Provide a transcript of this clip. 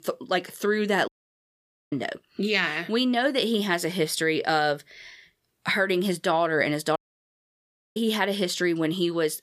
th- like threw that window. Yeah. We know that he has a history of hurting his daughter and his daughter's that he had a history when he was.